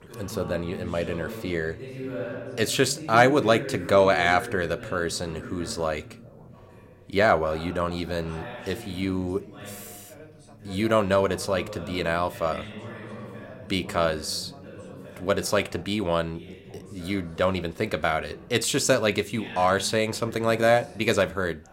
And so then you it might interfere. It's just I would like to go after the person who's like yeah, well you don't even if you th- you don't know what it's like to be an alpha because what it's like to be one you don't even think about it. It's just that like if you are saying something like that because I've heard